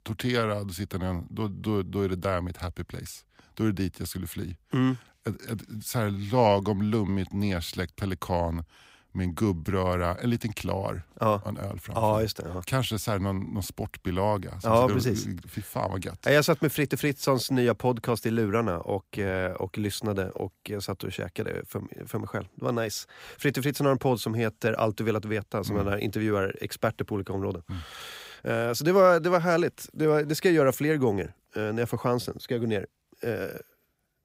torterad, och sitter där, då, då, då är det där mitt happy place. Då är det dit jag skulle fly. Mm. Ett, ett så såhär lagom lummigt nedsläckt pelikan med en gubbröra, en liten klar ja. en öl framför. Ja, just det, ja. Kanske såhär någon, någon sportbilaga. Ja, Fy fan vad gött. Jag satt med och Fritzons nya podcast i lurarna och, och, och lyssnade och satt och käkade för mig, för mig själv. Det var nice. och Fritzon har en podd som heter Allt du velat veta som mm. där intervjuar experter på olika områden. Mm. Så det var, det var härligt. Det, var, det ska jag göra fler gånger när jag får chansen. ska jag gå ner.